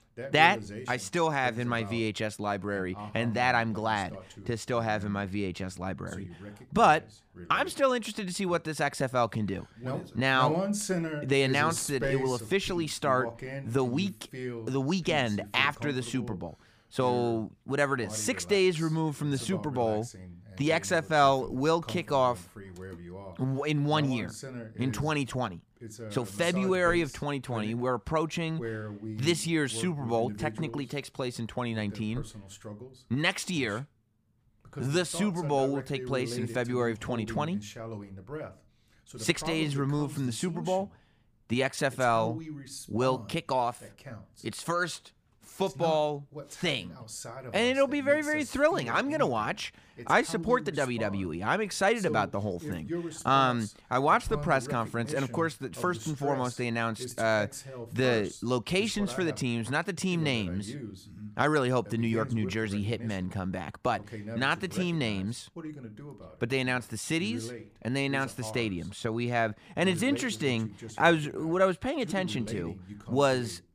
that i still have in my vhs library and that i'm glad to still have in my vhs library but i'm still interested to see what this xfl can do now they announced that it will officially start the week the weekend after the super bowl so whatever it is 6 days removed from the super bowl the XFL will kick off in 1 year in 2020 so february of 2020 we're approaching this year's super bowl technically takes place in 2019 next year the super bowl will take place in february of 2020 6 days removed from the super bowl the XFL will kick off its first football thing. And it'll be very, very thrilling. I'm gonna watch, I support the WWE. I'm excited about the whole thing. Um, I watched the press conference, and of course the, first and foremost, they announced uh, the locations for the teams, not the team names. I really hope the New York New Jersey hitmen come back, but not the team names, but they announced the cities and they announced the stadium. So we have, and it's interesting, I was what I was paying attention to, was